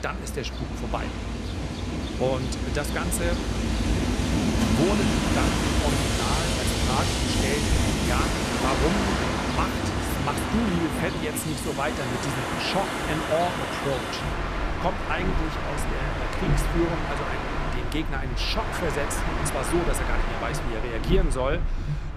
dann ist der Spuk vorbei. Und das Ganze wurde dann im Original als Frage gestellt, ja, warum macht, machst du liebe Fett jetzt nicht so weiter mit diesem Shock and awe approach. Kommt eigentlich aus der Kriegsführung, also einem dem Gegner einen Schock versetzen und zwar so, dass er gar nicht mehr weiß, wie er reagieren soll